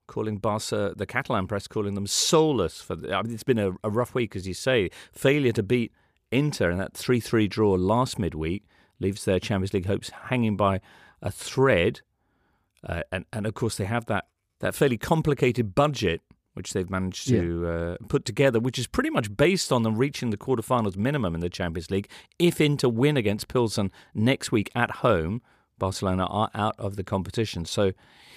calling Barca, the Catalan press, calling them soulless. For the, I mean, it's been a, a rough week, as you say. Failure to beat Inter in that 3-3 draw last midweek leaves their Champions League hopes hanging by a thread. Uh, and, and of course, they have that, that fairly complicated budget. Which they've managed to yeah. uh, put together, which is pretty much based on them reaching the quarterfinals minimum in the Champions League. If in to win against Pilsen next week at home, Barcelona are out of the competition. So